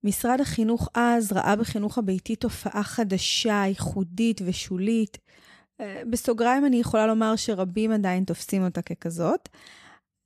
משרד החינוך אז ראה בחינוך הביתי תופעה חדשה, ייחודית ושולית. בסוגריים אני יכולה לומר שרבים עדיין תופסים אותה ככזאת.